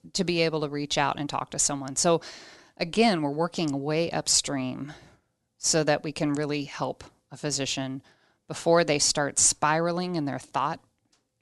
to be able to reach out and talk to someone. So, again, we're working way upstream so that we can really help a physician before they start spiraling in their thought